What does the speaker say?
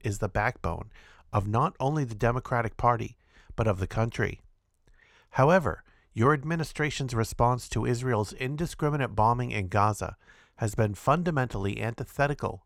is the backbone of not only the Democratic Party, but of the country. However, your administration's response to Israel's indiscriminate bombing in Gaza has been fundamentally antithetical